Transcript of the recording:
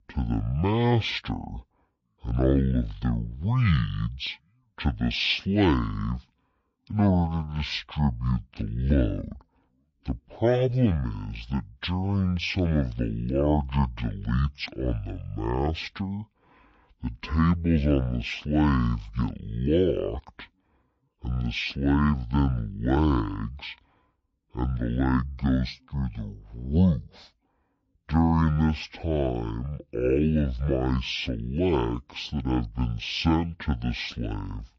to the master and all of the reads to the slave in order to distribute the load the problem is that during some of the larger deletes on the master, the tables on the slave get locked, and the slave then lags, and the leg goes through the roof. During this time, all of my selects that have been sent to the slave